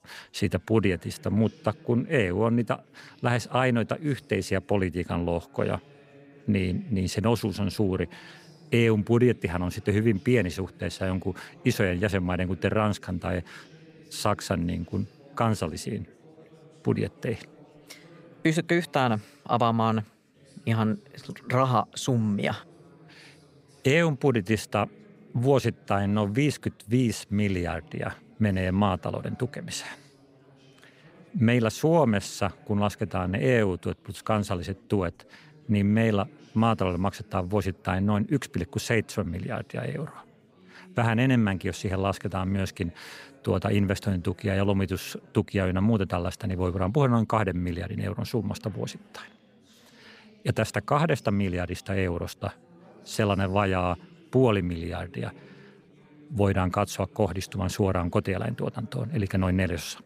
siitä budjetista, mutta kun EU on niitä lähes ainoita yhteisiä politiikan lohkoja, niin, niin sen osuus on suuri. EUn budjettihan on sitten hyvin pieni suhteessa jonkun isojen jäsenmaiden, kuten Ranskan tai Saksan niin kuin kansallisiin budjetteihin. Pystytkö yhtään avaamaan ihan rahasummia? EUn budjetista vuosittain noin 55 miljardia menee maatalouden tukemiseen. Meillä Suomessa, kun lasketaan ne EU-tuet plus kansalliset tuet, niin meillä maataloudelle maksetaan vuosittain noin 1,7 miljardia euroa. Vähän enemmänkin, jos siihen lasketaan myöskin tuota investointitukia ja lomitustukia ja muuta tällaista, niin voi voidaan puhua noin kahden miljardin euron summasta vuosittain. Ja tästä kahdesta miljardista eurosta sellainen vajaa puoli miljardia voidaan katsoa kohdistuvan suoraan kotieläintuotantoon, eli noin neljäsosa